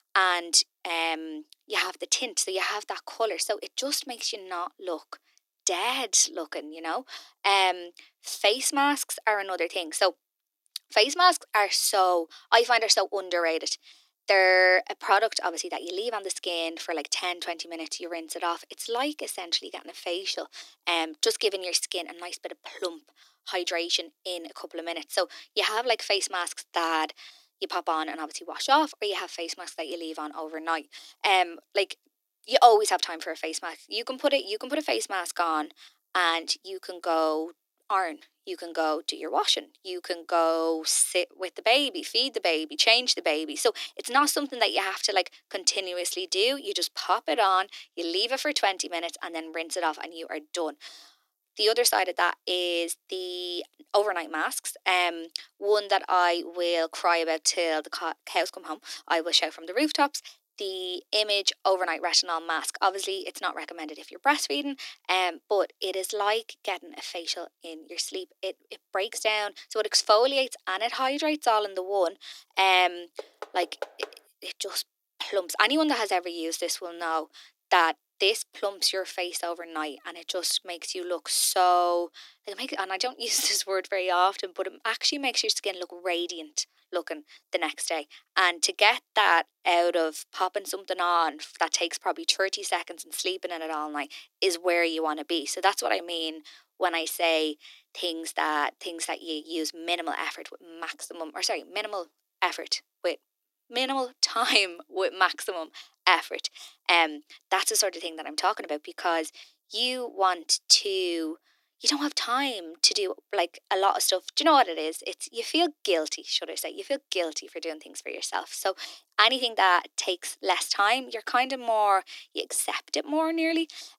and um you have the tint so you have that color so it just makes you not look dead looking you know um face masks are another thing so face masks are so i find are so underrated they're a product obviously that you leave on the skin for like 10 20 minutes you rinse it off it's like essentially getting a facial and um, just giving your skin a nice bit of plump hydration in a couple of minutes so you have like face masks that you pop on and obviously wash off, or you have face masks that you leave on overnight. Um, like you always have time for a face mask. You can put it, you can put a face mask on and you can go iron, you can go do your washing, you can go sit with the baby, feed the baby, change the baby. So it's not something that you have to like continuously do. You just pop it on, you leave it for 20 minutes and then rinse it off and you are done. The other side of that is the overnight masks. Um, one that I will cry about till the cow- cows come home, I will show from the rooftops. The image overnight retinol mask. Obviously, it's not recommended if you're breastfeeding, um, but it is like getting a facial in your sleep. It, it breaks down, so it exfoliates and it hydrates all in the one. Um, like it, it just plumps. Anyone that has ever used this will know that. This plumps your face overnight, and it just makes you look so. Makes, and I don't use this word very often, but it actually makes your skin look radiant looking the next day. And to get that out of popping something on that takes probably thirty seconds and sleeping in it all night is where you want to be. So that's what I mean when I say things that things that you use minimal effort with maximum, or sorry, minimal effort with minimal time with maximum effort and um, that's the sort of thing that i'm talking about because you want to you don't have time to do like a lot of stuff do you know what it is it's you feel guilty should i say you feel guilty for doing things for yourself so anything that takes less time you're kind of more you accept it more nearly